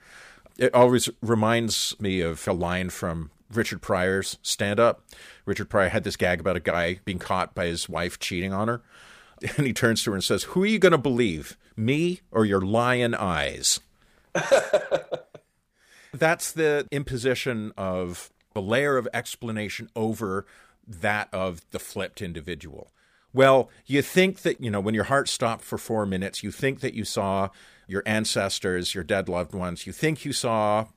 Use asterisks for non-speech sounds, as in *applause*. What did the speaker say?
It always reminds me of a line from Richard Pryor's stand up. Richard Pryor had this gag about a guy being caught by his wife cheating on her. And he turns to her and says, "Who are you going to believe, me or your lion eyes?" *laughs* that's the imposition of a layer of explanation over that of the flipped individual. Well, you think that you know when your heart stopped for four minutes, you think that you saw your ancestors, your dead loved ones. You think you saw